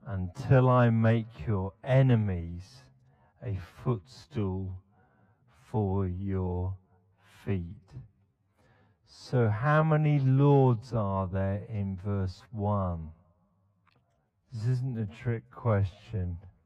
until I make your enemies a footstool for your feet. So, how many lords are there in verse 1? This isn't a trick question.